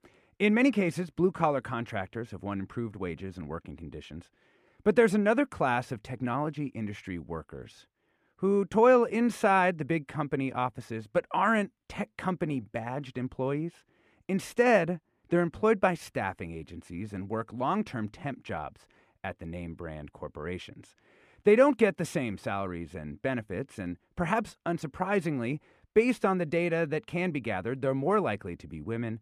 In many cases, blue collar contractors have won improved wages and working conditions. But there's another class of technology industry workers who toil inside the big company offices but aren't tech company badged employees. Instead, they're employed by staffing agencies and work long term temp jobs at the name brand corporations. They don't get the same salaries and benefits, and perhaps unsurprisingly, based on the data that can be gathered, they're more likely to be women